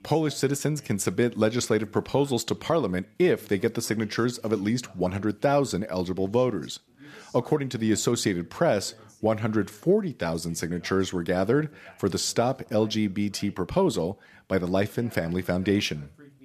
Polish citizens can submit legislative proposals to parliament if they get the signatures of at least 100,000 eligible voters. According to the Associated Press, 140,000 signatures were gathered for the Stop LGBT proposal by the Life and Family Foundation.